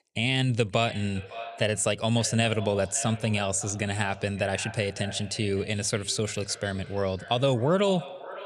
and the button that it's like almost inevitable that something else is going to happen that i should pay attention to in a sort of social experiment world although wordle